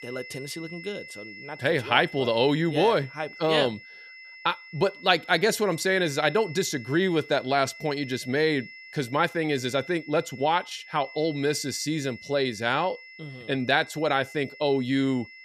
They let Tennessee looking good. So not to hey, will the ball. OU yeah, boy. Heiple, yeah. Um, I, but like I guess what I'm saying is, I don't disagree with that last point you just made. Because my thing is, is I think let's watch how old Miss's season plays out, mm-hmm. and that's what I think OU.